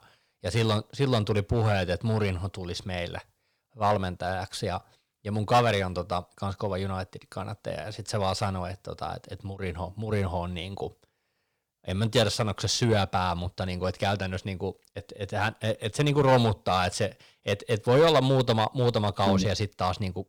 ja silloin, silloin, tuli puheet, että Murinho tulisi meille valmentajaksi ja, ja mun kaveri on tota, kova United-kannattaja, ja sit se vaan sanoi, että tota, et, et murinho, murinho, on niinku, en mä tiedä sanoksi se syöpää, mutta käytännössä se romuttaa, voi olla muutama, muutama kausi mm. ja sitten taas niinku